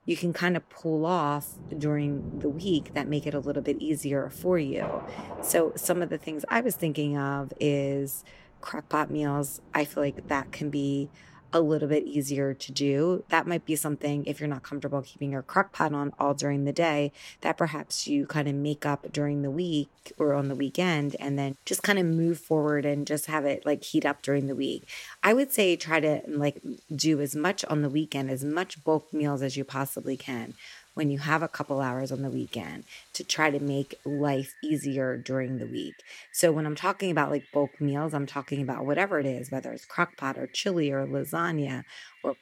you can kind of pull off during the week that make it a little bit easier for you. So some of the things I was thinking of is crockpot meals. I feel like that can be a little bit easier to do. That might be something if you're not comfortable keeping your crockpot on all during the day that perhaps you kind of make up during the week. Or on the weekend, and then just kind of move forward and just have it like heat up during the week. I would say try to like do as much on the weekend, as much bulk meals as you possibly can when you have a couple hours on the weekend to try to make life easier during the week. So, when I'm talking about like bulk meals, I'm talking about whatever it is, whether it's crock pot or chili or lasagna or